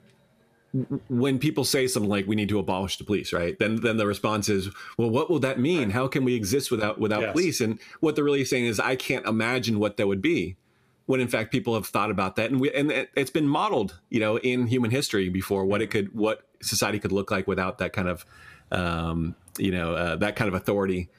when people say something like "we need to abolish the police," right? Then, then the response is, "Well, what will that mean? Right. How can we exist without without yes. police?" And what they're really saying is, "I can't imagine what that would be," when in fact people have thought about that and we, and it's been modeled, you know, in human history before what it could what society could look like without that kind of, um, you know, uh, that kind of authority